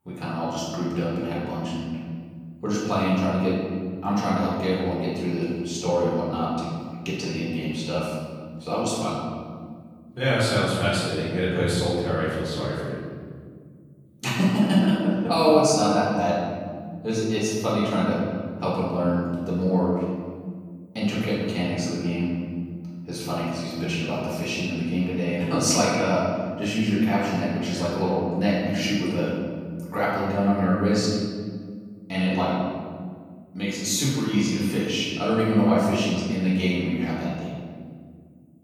We kind of all just grouped up and had a bunch, and we're just playing, trying to get. I'm trying to help get everyone get through the story and whatnot to get to the in game stuff. So that was fun. Yeah, it sounds fascinating. He had to play Soul Terror, I feel sorry for you. oh, it's not that bad. It's, it's funny trying to help him learn the more intricate mechanics of the game. It's funny because he was bitching about the fishing in the game today. And I was like, uh, just use your capture net, which is like a little net you shoot with a grappling gun on your wrist. And it like, Makes it super easy to fish. I don't even know why fishing's in the game when you have that thing.